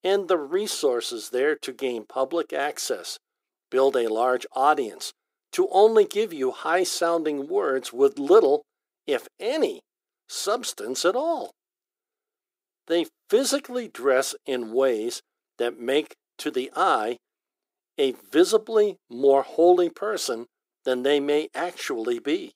and the resources there to gain public access, build a large audience, to only give you high sounding words with little, if any, substance at all. They physically dress in ways that make to the eye a visibly more holy person than they may actually be